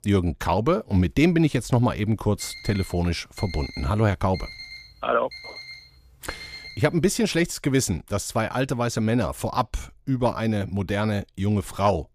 Jürgen Kaube. Und mit dem bin ich jetzt noch mal eben kurz telefonisch verbunden. Hallo, Herr Kaube. Hallo. Ich habe ein bisschen schlechtes Gewissen, dass zwei alte weiße Männer vorab über eine moderne junge Frau